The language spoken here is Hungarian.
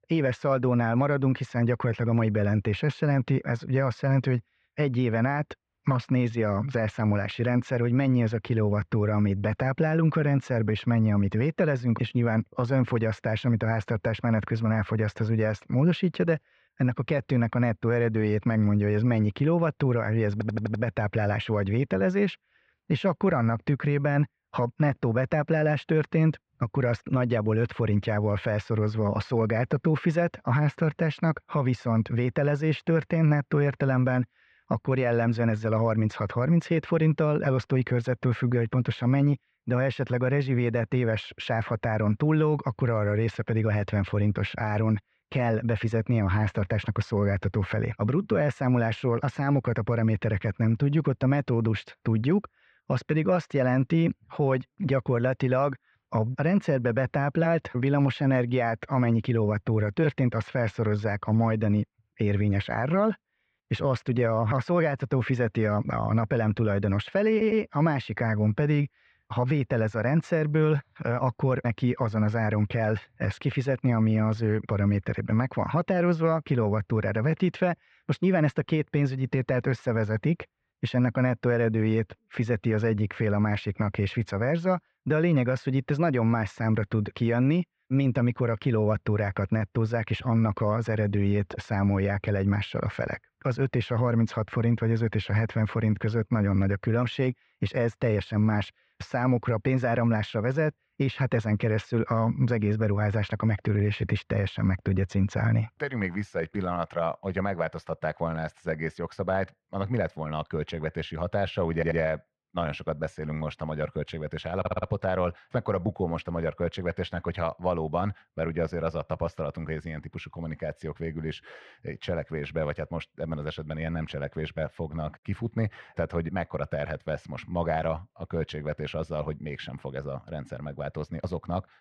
éves szaldónál maradunk, hiszen gyakorlatilag a mai belentés ezt jelenti, ez ugye azt jelenti, hogy egy éven át azt nézi az elszámolási rendszer, hogy mennyi ez a kilowattóra, amit betáplálunk a rendszerbe, és mennyi, amit vételezünk, és nyilván az önfogyasztás, amit a háztartás menet közben elfogyaszt, az ugye ezt módosítja, de ennek a kettőnek a nettó eredőjét megmondja, hogy ez mennyi kilovattóra, hogy ez betáplálás vagy vételezés, és akkor annak tükrében, ha nettó betáplálás történt, akkor azt nagyjából 5 forintjával felszorozva a szolgáltató fizet a háztartásnak, ha viszont vételezés történt nettó értelemben, akkor jellemzően ezzel a 36-37 forinttal elosztói körzettől függő, hogy pontosan mennyi, de ha esetleg a rezsivédett éves sávhatáron túllóg, akkor arra része pedig a 70 forintos áron kell befizetnie a háztartásnak a szolgáltató felé. A bruttó elszámolásról a számokat, a paramétereket nem tudjuk, ott a metódust tudjuk, az pedig azt jelenti, hogy gyakorlatilag a rendszerbe betáplált villamosenergiát, amennyi kilowattóra történt, azt felszorozzák a majdani érvényes árral, és azt ugye a, a szolgáltató fizeti a, a napelem tulajdonos felé, a másik ágon pedig, ha vételez a rendszerből, akkor neki azon az áron kell ezt kifizetni, ami az ő paraméterében megvan. Határozva, kilowattúrára vetítve, most nyilván ezt a két pénzügyi tételt összevezetik, és ennek a nettó eredőjét fizeti az egyik fél a másiknak, és vice versa, de a lényeg az, hogy itt ez nagyon más számra tud kijönni, mint amikor a kilowattórákat nettózzák, és annak az eredőjét számolják el egymással a felek az 5 és a 36 forint, vagy az 5 és a 70 forint között nagyon nagy a különbség, és ez teljesen más számokra, pénzáramlásra vezet, és hát ezen keresztül az egész beruházásnak a megtörülését is teljesen meg tudja cincálni. Terjünk még vissza egy pillanatra, hogyha megváltoztatták volna ezt az egész jogszabályt, annak mi lett volna a költségvetési hatása? Ugye nagyon sokat beszélünk most a magyar költségvetés állapotáról. Mekkora bukó most a magyar költségvetésnek, hogyha valóban, mert ugye azért az a tapasztalatunk, hogy ez ilyen típusú kommunikációk végül is cselekvésbe, vagy hát most ebben az esetben ilyen nem cselekvésbe fognak kifutni, tehát hogy mekkora terhet vesz most magára a költségvetés azzal, hogy mégsem fog ez a rendszer megváltozni azoknak,